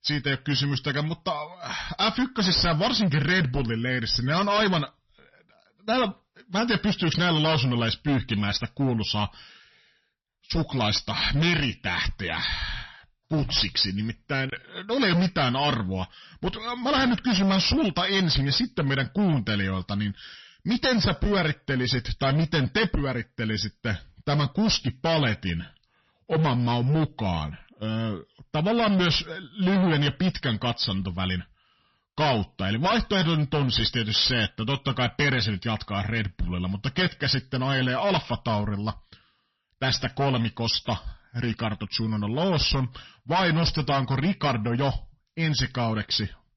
siitä ei ole kysymystäkään, mutta f 1 varsinkin Red Bullin leirissä, ne on aivan, näillä, mä en tiedä pystyykö näillä lausunnolla edes pyyhkimään sitä kuulusaa suklaista meritähteä putsiksi, nimittäin ne ole mitään arvoa, mutta mä lähden nyt kysymään sulta ensin ja sitten meidän kuuntelijoilta, niin miten sä pyörittelisit tai miten te pyörittelisitte tämän kuskipaletin oman maun mukaan? Öö, tavallaan myös lyhyen ja pitkän katsantovälin kautta. Eli vaihtoehdot nyt on siis tietysti se, että totta kai Peres nyt jatkaa Red Bullilla, mutta ketkä sitten ajelee Alfa Taurilla tästä kolmikosta Ricardo Junon ja Lawson. vai nostetaanko Ricardo jo ensikaudeksi